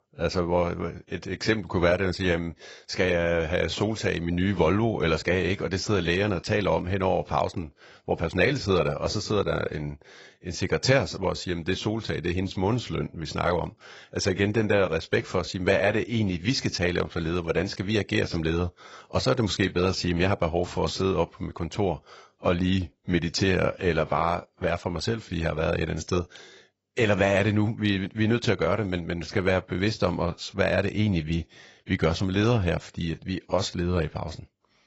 Altså, hvor et eksempel kunne være, at siger, jamen, skal jeg have soltag i min nye Volvo, eller skal jeg ikke? Og det sidder lægerne og taler om hen over pausen, hvor personalet sidder der, og så sidder der en, en sekretær, hvor siger, at det er soltag, det er hendes månedsløn, vi snakker om. Altså igen, den der respekt for at sige, hvad er det egentlig, vi skal tale om som leder? Hvordan skal vi agere som leder? Og så er det måske bedre at sige, at jeg har behov for at sidde op på mit kontor og lige meditere, eller bare være for mig selv, fordi jeg har været et eller andet sted. Eller hvad er det nu? Vi er nødt til at gøre det, men man skal være bevidst om, os, hvad er det egentlig, vi gør som ledere her, fordi vi også leder i pausen.